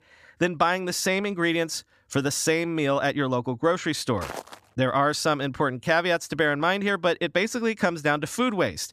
than buying the same ingredients for the same meal at your local grocery store there are some important caveats to bear in mind here but it basically comes down to food waste